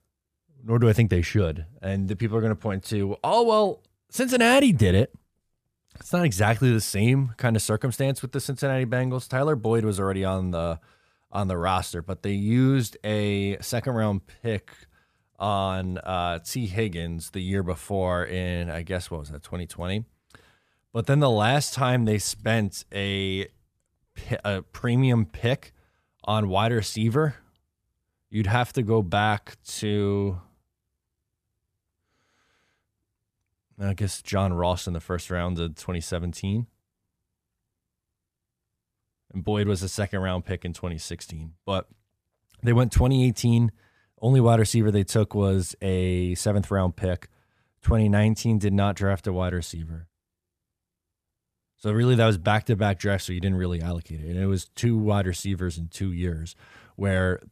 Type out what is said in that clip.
Nor do I think they should, and the people are going to point to, oh well, Cincinnati did it. It's not exactly the same kind of circumstance with the Cincinnati Bengals. Tyler Boyd was already on the on the roster, but they used a second round pick on uh, T Higgins the year before, in I guess what was that, 2020. But then the last time they spent a a premium pick on wide receiver, you'd have to go back to. I guess John Ross in the first round of 2017. And Boyd was a second round pick in 2016. But they went 2018. Only wide receiver they took was a seventh round pick. 2019 did not draft a wide receiver. So really, that was back to back draft. So you didn't really allocate it. And it was two wide receivers in two years, where